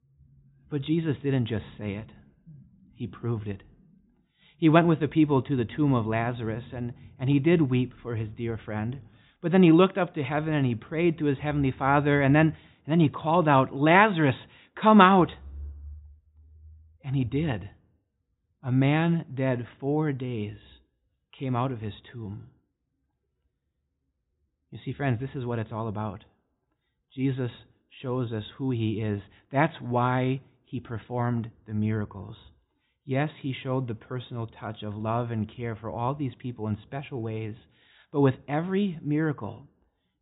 but jesus didn't just say it. he proved it. he went with the people to the tomb of lazarus, and, and he did weep for his dear friend. but then he looked up to heaven and he prayed to his heavenly father, and then, and then he called out, lazarus, come out. and he did. a man dead four days came out of his tomb. you see, friends, this is what it's all about. jesus shows us who he is. that's why. He performed the miracles. Yes, he showed the personal touch of love and care for all these people in special ways. But with every miracle,